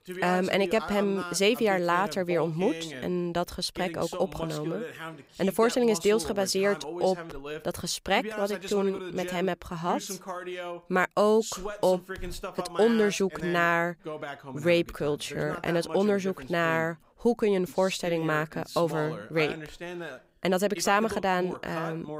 en ik heb hem zeven jaar later weer ontmoet en dat gesprek ook opgenomen. En de voorstelling is deels gebaseerd op dat gesprek wat ik toen met hem heb gehad, maar ook op. Het onderzoek naar rape culture en het onderzoek naar hoe kun je een voorstelling maken over rape. En dat heb ik samen gedaan um,